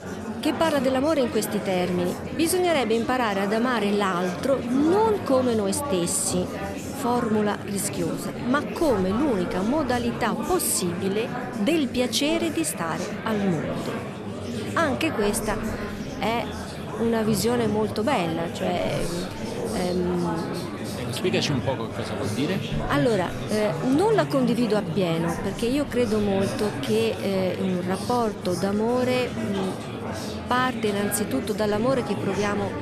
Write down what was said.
che parla dell'amore in questi termini: Bisognerebbe imparare ad amare l'altro non come noi stessi. Formula rischiosa, ma come l'unica modalità possibile del piacere di stare al mondo. Anche questa è una visione molto bella, cioè ehm, ecco, spiegaci che, un po' che cosa vuol dire. Allora, eh, non la condivido appieno, perché io credo molto che eh, un rapporto d'amore. Mh, parte innanzitutto dall'amore che proviamo